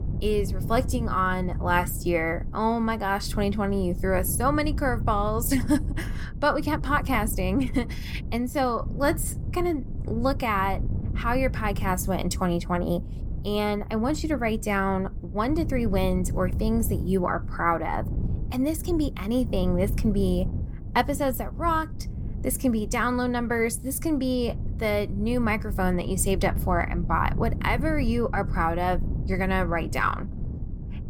Is reflecting on last year. Oh my gosh, 2020, you threw us so many curveballs, but we kept podcasting. and so let's kind of look at how your podcast went in 2020. And I want you to write down one to three wins or things that you are proud of. And this can be anything. This can be episodes that rocked. This can be download numbers. This can be the new microphone that you saved up for and bought. Whatever you are proud of. You're going to write down.